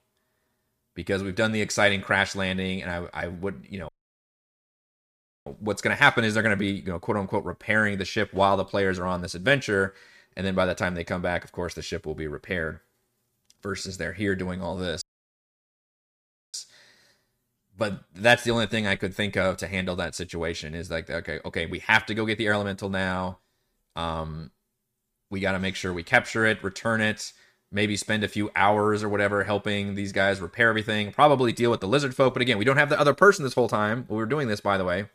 because we've done the exciting crash landing and i, I would you know what's going to happen is they're going to be you know quote unquote repairing the ship while the players are on this adventure and then by the time they come back of course the ship will be repaired versus they're here doing all this but that's the only thing i could think of to handle that situation is like okay okay we have to go get the Air elemental now um we gotta make sure we capture it return it maybe spend a few hours or whatever helping these guys repair everything probably deal with the lizard folk but again we don't have the other person this whole time we were doing this by the way